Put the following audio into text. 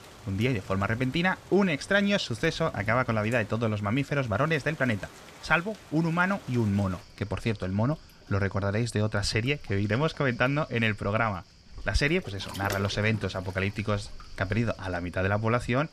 un día y de forma repentina un extraño suceso acaba con la vida de todos los mamíferos varones del planeta salvo un humano y un mono que por cierto el mono lo recordaréis de otra serie que iremos comentando en el programa la serie pues eso narra los eventos apocalípticos que ha perdido a la mitad de la población